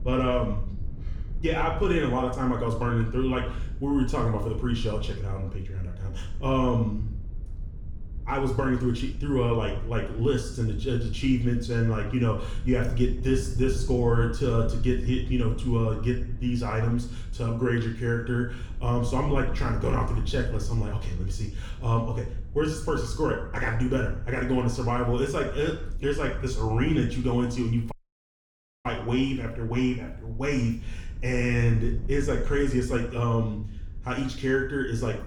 but um yeah, I put in a lot of time like I was burning through, like what we were talking about for the pre show. Check it out on patreon.com. Um, I was burning through through uh, like like lists and achievements and like you know you have to get this this score to to get hit, you know to uh, get these items to upgrade your character. Um, so I'm like trying to go down through the checklist. I'm like, okay, let me see. Um, okay, where's this person score at? I got to do better. I got to go into survival. It's like uh, there's like this arena that you go into and you fight wave after wave after wave, and it's like crazy. It's like um. Each character is like